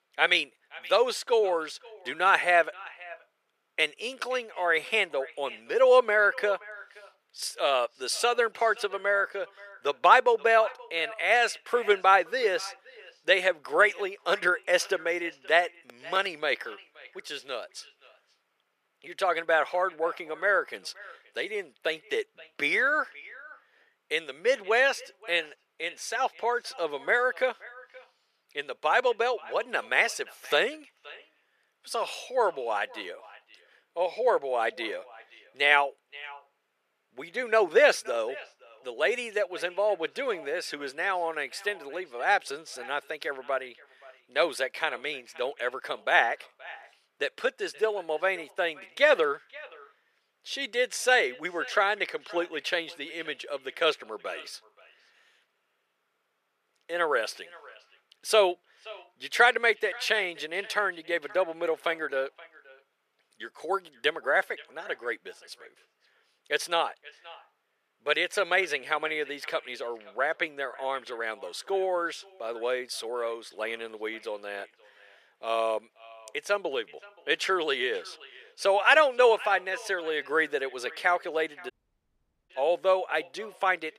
I mean, those scores do not have an inkling or a handle on middle america uh, the southern parts of america the bible belt and as proven by this they have greatly underestimated that money maker which is nuts you're talking about hard working americans they didn't think that beer in the midwest and in south parts of america in the bible belt wasn't a massive thing it was a horrible idea a horrible idea now we do know this though the lady that was involved with doing this who is now on an extended leave of absence and i think everybody knows that kind of means don't ever come back that put this dylan mulvaney thing together she did say we were trying to completely change the image of the customer base interesting so you tried to make that change, and in turn, you gave a double middle finger to your core demographic? Not a great business move. It's not. But it's amazing how many of these companies are wrapping their arms around those scores. By the way, Soros laying in the weeds on that. Um, it's unbelievable. It truly is. So I don't know if I necessarily agree that it was a calculated decision, although I do find it